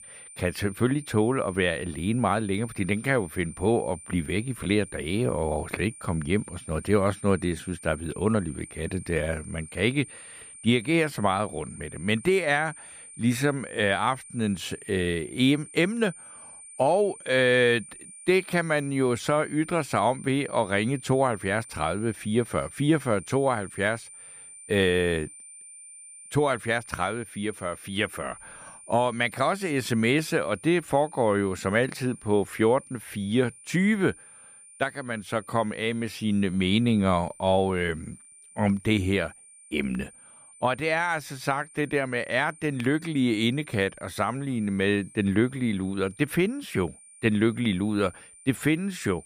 kan selvfølgelig tåle at være alene meget længere, fordi den kan jo finde på at blive væk i flere dage og slet ikke komme hjem og sådan noget. Det er også noget det, jeg synes, der er vidunderligt ved katte, det er, man kan ikke dirigere så meget rundt med det. Men det er ligesom øh, aftenens øh, emne, og øh, det kan man jo så ytre sig om ved at ringe 72 30 44 44 72 øh, 72 30 44 44. Og man kan også sms'e, og det foregår jo som altid på 14 24. Der kan man så komme af med sine meninger og, øh, om det her emne. Og det er altså sagt det der med, er den lykkelige indekat at sammenligne med den lykkelige luder? Det findes jo den lykkelige luder. Det findes jo